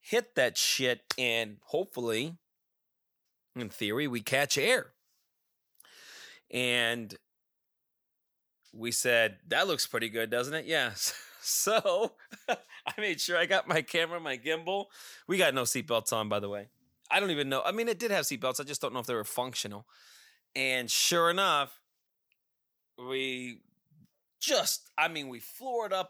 hit that shit, and hopefully, in theory, we catch air. And we said, that looks pretty good, doesn't it? Yes. Yeah. So I made sure I got my camera, my gimbal. We got no seatbelts on, by the way. I don't even know. I mean, it did have seatbelts. I just don't know if they were functional. And sure enough, we just—I mean—we floored up